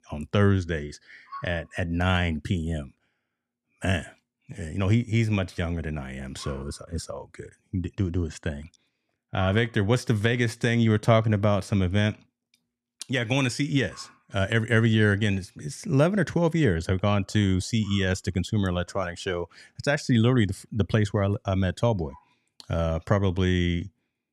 on Thursdays at at 9 pm man. Yeah, you know he he's much younger than I am, so it's it's all good. He do do his thing, uh Victor. What's the Vegas thing you were talking about? Some event? Yeah, going to CES uh, every every year. Again, it's, it's eleven or twelve years I've gone to CES, the Consumer Electronic Show. It's actually literally the, the place where I, I met Tallboy. Uh, probably